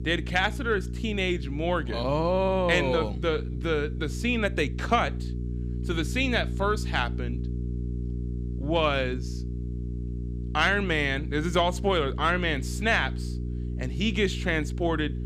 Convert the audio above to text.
They had casted her as teenage Morgan. Oh, And the, the, the, the scene that they cut so the scene that first happened was iron man this is all spoilers iron man snaps and he gets transported